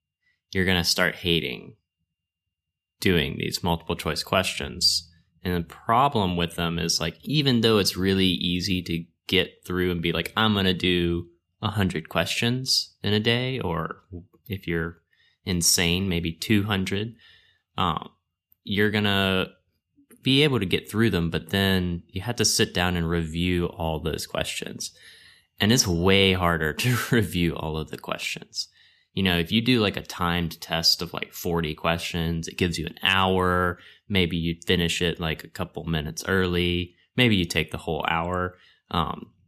you're going to start hating doing these multiple choice questions. And the problem with them is like, even though it's really easy to get through and be like, I'm going to do 100 questions in a day, or if you're insane, maybe 200, um, you're going to be able to get through them but then you have to sit down and review all those questions and it's way harder to review all of the questions you know if you do like a timed test of like 40 questions it gives you an hour maybe you finish it like a couple minutes early maybe you take the whole hour um,